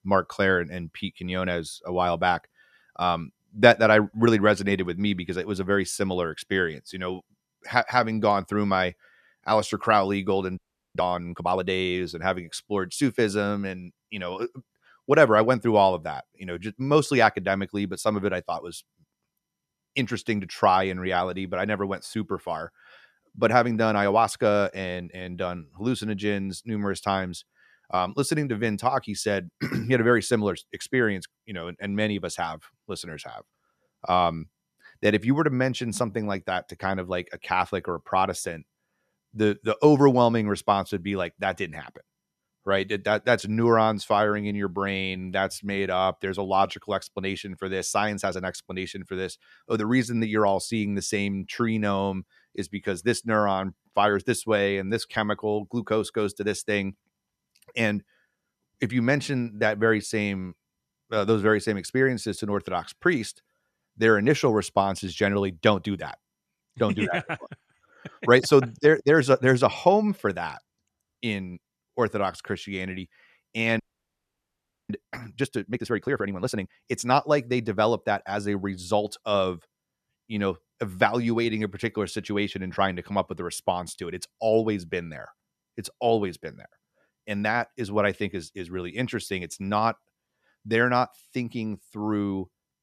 Mark Clare and, and Pete Quinonez a while back um, that, that I really resonated with me because it was a very similar experience, you know, ha- having gone through my Alistair Crowley, golden Dawn Kabbalah days and having explored Sufism and, you know, whatever I went through all of that, you know, just mostly academically, but some of it I thought was interesting to try in reality, but I never went super far. But having done ayahuasca and and done hallucinogens numerous times, um, listening to Vin talk, he said he had a very similar experience. You know, and, and many of us have listeners have um, that if you were to mention something like that to kind of like a Catholic or a Protestant, the the overwhelming response would be like that didn't happen, right? That that's neurons firing in your brain. That's made up. There's a logical explanation for this. Science has an explanation for this. Oh, the reason that you're all seeing the same tree gnome is because this neuron fires this way and this chemical glucose goes to this thing and if you mention that very same uh, those very same experiences to an orthodox priest their initial response is generally don't do that don't do yeah. that right yeah. so there, there's, a, there's a home for that in orthodox christianity and just to make this very clear for anyone listening it's not like they developed that as a result of you know evaluating a particular situation and trying to come up with a response to it it's always been there it's always been there and that is what i think is is really interesting it's not they're not thinking through